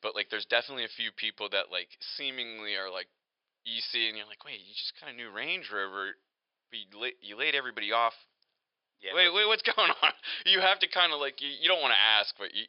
but like, there's definitely a few people that like seemingly are like, you see and you're like, wait, you just kind of new Range Rover, you you laid everybody off. Yeah. Wait, no, wait, wait, what's going on? You have to kind of like you, you don't want to ask, but you,